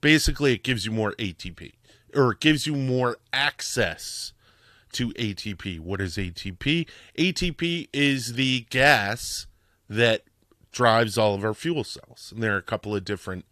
basically it gives you more ATP or it gives you more access to ATP what is ATP ATP is the gas that drives all of our fuel cells and there are a couple of different